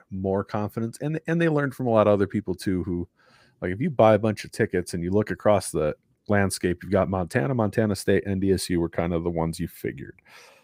more confidence and and they learned from a lot of other people too who like, if you buy a bunch of tickets and you look across the landscape, you've got Montana, Montana State, and NDSU were kind of the ones you figured.